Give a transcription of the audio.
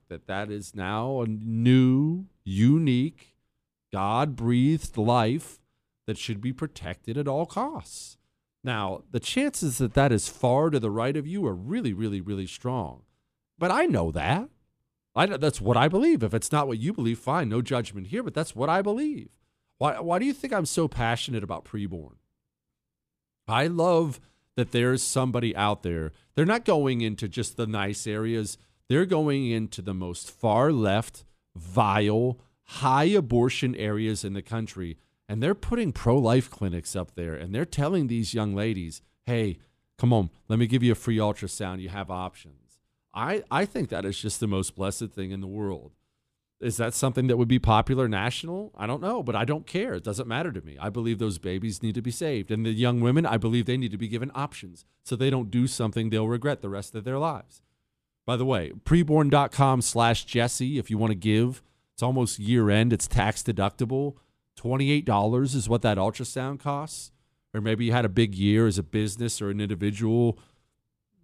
that that is now a new unique god-breathed life that should be protected at all costs now the chances that that is far to the right of you are really really really strong but i know that I know, that's what i believe if it's not what you believe fine no judgment here but that's what i believe why, why do you think i'm so passionate about preborn i love that there's somebody out there. They're not going into just the nice areas. They're going into the most far left, vile, high abortion areas in the country. And they're putting pro life clinics up there. And they're telling these young ladies, hey, come on, let me give you a free ultrasound. You have options. I, I think that is just the most blessed thing in the world is that something that would be popular national i don't know but i don't care it doesn't matter to me i believe those babies need to be saved and the young women i believe they need to be given options so they don't do something they'll regret the rest of their lives by the way preborn.com slash jesse if you want to give it's almost year end it's tax deductible $28 is what that ultrasound costs or maybe you had a big year as a business or an individual